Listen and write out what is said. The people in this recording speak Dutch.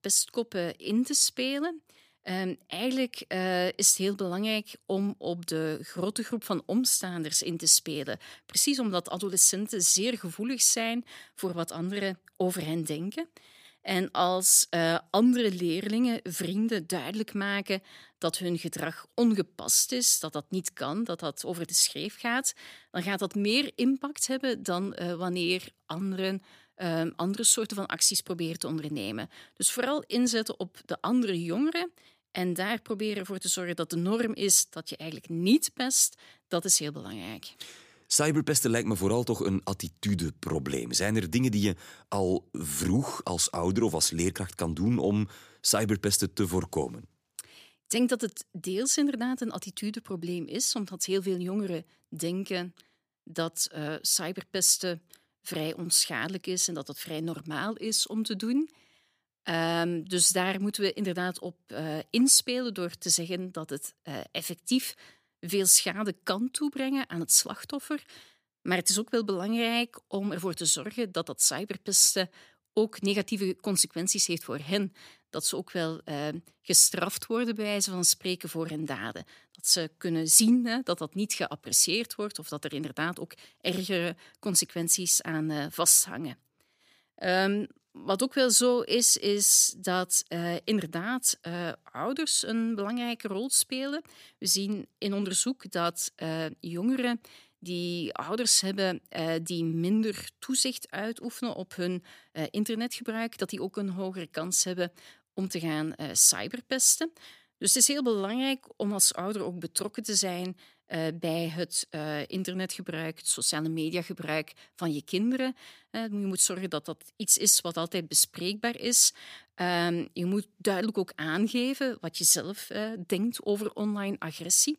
pestkoppen in te spelen. Eh, eigenlijk eh, is het heel belangrijk om op de grote groep van omstanders in te spelen. Precies omdat adolescenten zeer gevoelig zijn voor wat anderen over hen denken. En als uh, andere leerlingen vrienden duidelijk maken dat hun gedrag ongepast is, dat dat niet kan, dat dat over de schreef gaat, dan gaat dat meer impact hebben dan uh, wanneer anderen uh, andere soorten van acties proberen te ondernemen. Dus vooral inzetten op de andere jongeren en daar proberen voor te zorgen dat de norm is dat je eigenlijk niet pest, dat is heel belangrijk. Cyberpesten lijkt me vooral toch een attitudeprobleem. Zijn er dingen die je al vroeg als ouder of als leerkracht kan doen om cyberpesten te voorkomen? Ik denk dat het deels inderdaad een attitudeprobleem is, omdat heel veel jongeren denken dat uh, cyberpesten vrij onschadelijk is en dat het vrij normaal is om te doen. Uh, dus daar moeten we inderdaad op uh, inspelen door te zeggen dat het uh, effectief. Veel schade kan toebrengen aan het slachtoffer, maar het is ook wel belangrijk om ervoor te zorgen dat dat cyberpesten ook negatieve consequenties heeft voor hen, dat ze ook wel eh, gestraft worden bij wijze van spreken voor hun daden, dat ze kunnen zien hè, dat dat niet geapprecieerd wordt of dat er inderdaad ook ergere consequenties aan eh, vasthangen. Um wat ook wel zo is, is dat uh, inderdaad uh, ouders een belangrijke rol spelen. We zien in onderzoek dat uh, jongeren die ouders hebben uh, die minder toezicht uitoefenen op hun uh, internetgebruik, dat die ook een hogere kans hebben om te gaan uh, cyberpesten. Dus het is heel belangrijk om als ouder ook betrokken te zijn. Bij het internetgebruik, het sociale mediagebruik van je kinderen. Je moet zorgen dat dat iets is wat altijd bespreekbaar is. Je moet duidelijk ook aangeven wat je zelf denkt over online agressie.